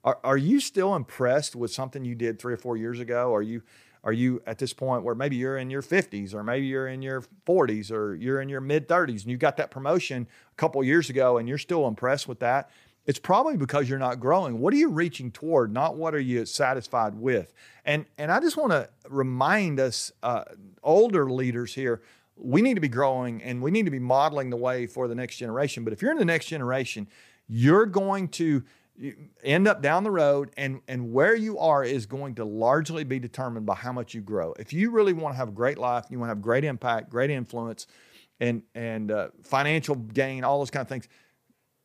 are you still impressed with something you did three or four years ago? Are you, are you at this point where maybe you're in your fifties or maybe you're in your forties or you're in your mid thirties and you got that promotion a couple of years ago and you're still impressed with that? It's probably because you're not growing. What are you reaching toward? Not what are you satisfied with? And and I just want to remind us, uh, older leaders here, we need to be growing and we need to be modeling the way for the next generation. But if you're in the next generation, you're going to you end up down the road and, and where you are is going to largely be determined by how much you grow. If you really want to have a great life, you want to have great impact, great influence and and uh, financial gain, all those kind of things,